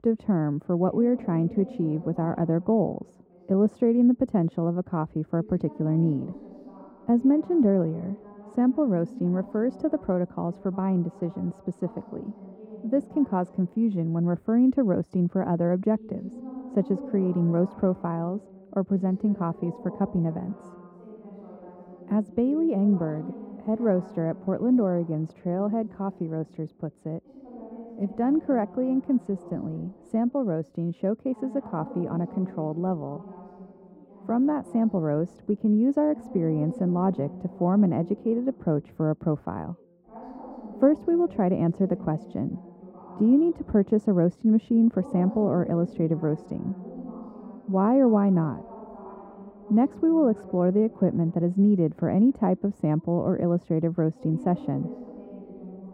term for what we are trying to achieve with our other goals, illustrating the potential of a coffee for a particular need. As mentioned earlier, Sample roasting refers to the protocols for buying decisions specifically. This can cause confusion when referring to roasting for other objectives, such as creating roast profiles or presenting coffees for cupping events. As Bailey Engberg, head roaster at Portland, Oregon's Trailhead Coffee Roasters, puts it, if done correctly and consistently, sample roasting showcases a coffee on a controlled level. From that sample roast, we can use our experience and logic to form an educated approach for a profile. First, we will try to answer the question Do you need to purchase a roasting machine for sample or illustrative roasting? Why or why not? Next, we will explore the equipment that is needed for any type of sample or illustrative roasting session.